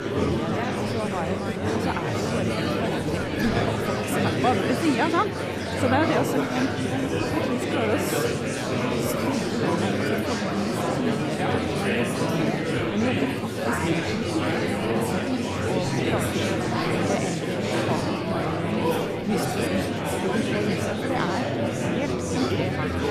gidder jeg det? Har jeg jo gidder det. så så er det jo bare helt vanlig bra folk som er på andre sida. Sånn? Så det er jo det å liksom, på et vis klare å styre hva man altså Få vist tydeligere at man jobber med man jobber faktisk med politikk. Man sitter ikke og prater skitt om hverandre eller har noe sånn der mystisk maktspill på innsida, for det er helt konkret.